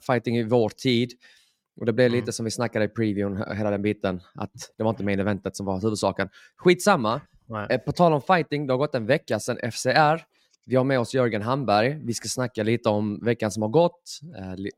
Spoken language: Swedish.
fighting i vår tid. Och det blev mm. lite som vi snackade i previewen hela den biten. Att det var inte med i som var huvudsaken. Skitsamma. Mm. Uh, på tal om fighting, det har gått en vecka sedan FCR. Vi har med oss Jörgen Hamberg. Vi ska snacka lite om veckan som har gått. Uh, li-